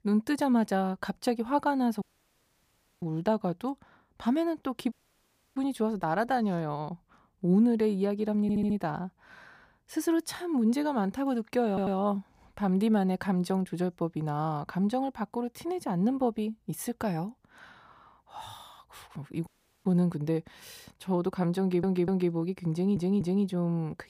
눈 뜨자마자 갑자기 화가 나서 울다가도 밤에는 또 기분이 좋아서 날아다녀요. 오늘의 이야기랍니다. 스스로 참 문제가 많다고 느껴요. 밤디만의 감정조절법이나 감정을 밖으로 티내지 않는 법이 있을까요? 이거는 근데 저도 감정기복이 굉장히 좀